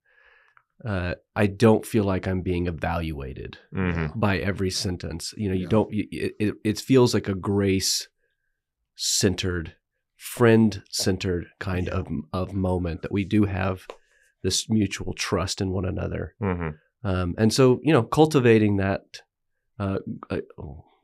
Uh, I don't feel like I'm being evaluated mm-hmm. by every sentence. You know, you yeah. don't. You, it, it feels like a grace-centered, friend-centered kind yeah. of of moment that we do have this mutual trust in one another. Mm-hmm. Um, and so, you know, cultivating that uh, uh, oh,